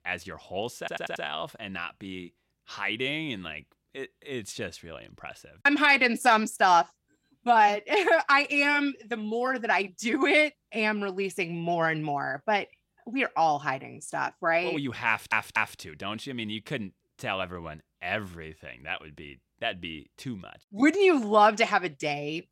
as your whole self and not be hiding. And like it, it's just really impressive. I'm hiding some stuff, but I am. The more that I do it, I am releasing more and more. But we're all hiding stuff, right? Oh, well, you have to, don't you? I mean, you couldn't tell everyone everything that would be that'd be too much wouldn't you love to have a day